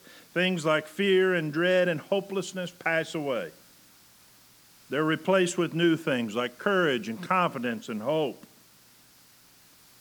things like fear and dread and hopelessness pass away. They're replaced with new things like courage and confidence and hope.